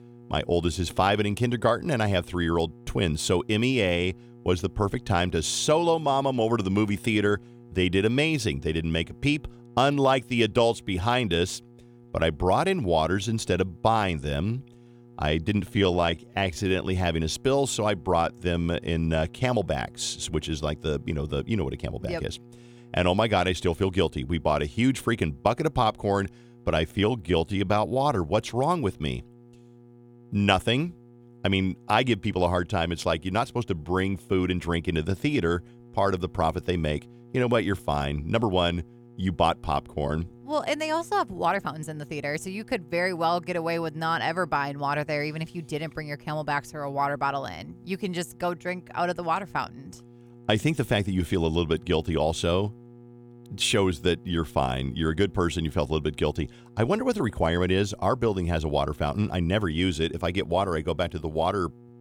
My oldest is five and in kindergarten, and I have three year old twins. So, MEA was the perfect time to solo mom them over to the movie theater. They did amazing. They didn't make a peep, unlike the adults behind us. But I brought in waters instead of buying them. I didn't feel like accidentally having a spill, so I brought them in uh, camelbacks, which is like the, you know, the, you know what a camelback yep. is. And oh my God, I still feel guilty. We bought a huge freaking bucket of popcorn, but I feel guilty about water. What's wrong with me? nothing i mean i give people a hard time it's like you're not supposed to bring food and drink into the theater part of the profit they make you know what you're fine number 1 you bought popcorn well and they also have water fountains in the theater so you could very well get away with not ever buying water there even if you didn't bring your camelbacks or a water bottle in you can just go drink out of the water fountain i think the fact that you feel a little bit guilty also Shows that you're fine. You're a good person. You felt a little bit guilty. I wonder what the requirement is. Our building has a water fountain. I never use it. If I get water, I go back to the water